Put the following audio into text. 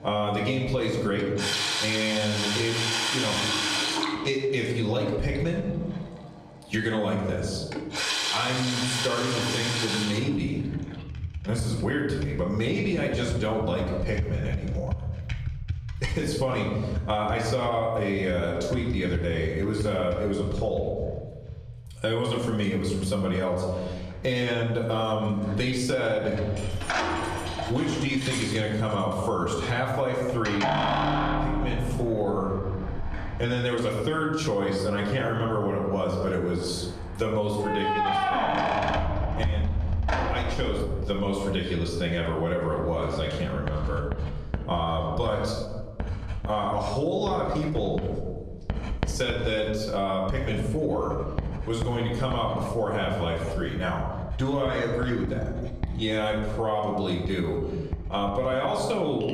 the gameplay is great, and it you know it, if you like pikmin you're going to like this i'm starting to think that maybe this is weird to me but maybe i just don't like pikmin anymore it's funny uh, i saw a uh, tweet the other day it was a uh, it was a poll it wasn't for me it was from somebody else and um, they said which do you think is going to come out first half-life 3 pikmin 4 and then there was a third choice, and I can't remember what it was, but it was the most ridiculous thing ever, and I chose the most ridiculous thing ever, whatever it was, I can't remember. Uh, but uh, a whole lot of people said that uh, Pikmin Four was going to come out before Half Life Three. Now, do I agree with that? Yeah, I probably do, uh, but I also